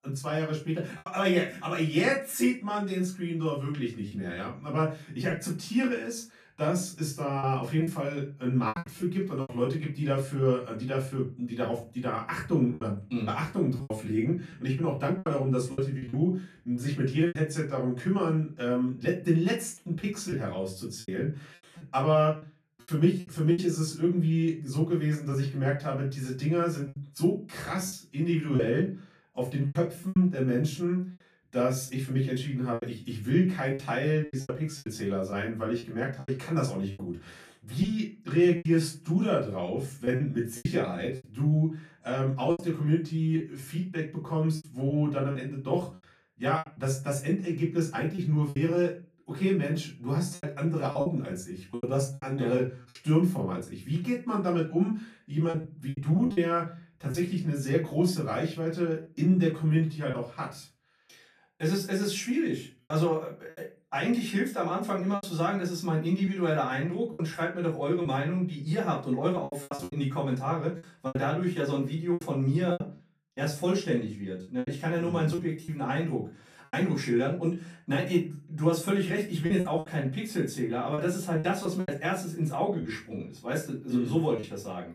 in zwei Jahre Später. Aber, yeah, aber jetzt sieht man den Screen door wirklich nicht mehr. Ja, Aber ich akzeptiere es, dass es da auf jeden Fall einen Markt für gibt und auch Leute gibt, die dafür, die dafür, die darauf, die da Achtung oder mhm. Beachtung drauf legen. Und ich bin auch dankbar darum, dass Leute wie du sich mit jedem Headset darum kümmern, ähm, den letzten Pixel herauszuzählen. Aber für mich, für mich ist es irgendwie so gewesen, dass ich gemerkt habe, diese Dinger sind so krass individuell auf den Köpfen der Menschen, dass ich für mich entschieden habe, ich, ich will kein Teil dieser Pixelzähler sein, weil ich gemerkt habe, ich kann das auch nicht gut. Wie reagierst du da drauf, wenn mit Sicherheit du ähm, aus der Community Feedback bekommst, wo dann am Ende doch ja, dass das Endergebnis eigentlich nur wäre, okay Mensch, du hast halt andere Augen als ich oder du hast eine andere ja. Stirnform als ich. Wie geht man damit um, jemand wie du der Tatsächlich eine sehr große Reichweite in der Community halt auch hat. Es ist, es ist schwierig. Also eigentlich hilft am Anfang immer zu sagen, das ist mein individueller Eindruck und schreibt mir doch eure Meinung, die ihr habt und eure Auffassung in die Kommentare, weil dadurch ja so ein Video von mir Erst vollständig wird. Ich kann ja nur meinen mhm. subjektiven Eindruck, Eindruck schildern. Und nein, ihr, du hast völlig recht, ich bin jetzt auch kein Pixelzähler, aber das ist halt das, was mir als erstes ins Auge gesprungen ist, weißt du, so, mhm. so wollte ich das sagen.